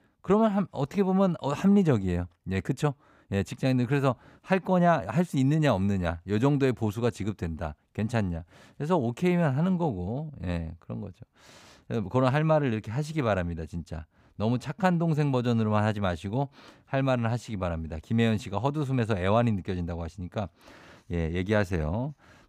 그러면, 그러면 한, 어떻게 보면 합리적이에요. 예 그렇죠. 예 직장인들 그래서 할 거냐 할수 있느냐 없느냐 요 정도의 보수가 지급된다 괜찮냐 그래서 오케이면 하는 거고 예 그런 거죠 그런 할 말을 이렇게 하시기 바랍니다 진짜 너무 착한 동생 버전으로만 하지 마시고 할말은 하시기 바랍니다 김혜연 씨가 헛웃음에서 애환이 느껴진다고 하시니까 예 얘기하세요